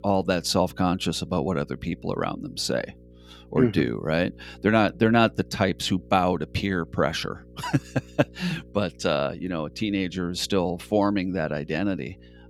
all that self-conscious about what other people around them say or mm-hmm. do, right? They're not they're not the types who bow to peer pressure. but uh, you know a teenager is still forming that identity